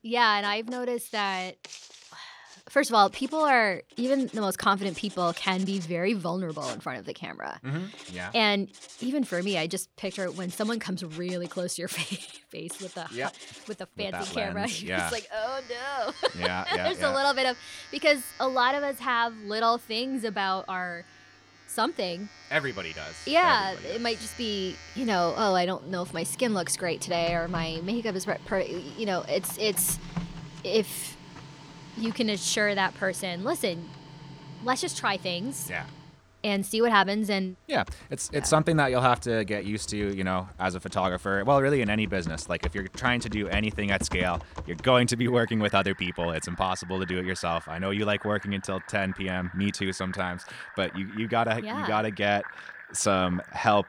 Yeah, and I've noticed that first of all, people are even the most confident people can be very vulnerable in front of the camera. Mm-hmm. Yeah, and. Even for me, I just picture when someone comes really close to your face with the hot, yeah. with the fancy with camera. Lens. You're yeah. just like, "Oh no!" Yeah, yeah. There's yeah. a little bit of because a lot of us have little things about our something. Everybody does. Yeah, Everybody does. it might just be you know, oh, I don't know if my skin looks great today or my makeup is right You know, it's it's if you can assure that person, listen, let's just try things. Yeah and see what happens and yeah it's it's yeah. something that you'll have to get used to you know as a photographer well really in any business like if you're trying to do anything at scale you're going to be working with other people it's impossible to do it yourself i know you like working until 10 p.m. me too sometimes but you you got to yeah. you got to get some help